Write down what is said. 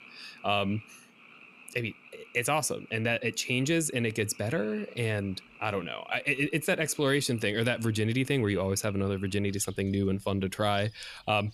Um I mean it's awesome and that it changes and it gets better and I don't know I, it, it's that exploration thing or that virginity thing where you always have another virginity something new and fun to try um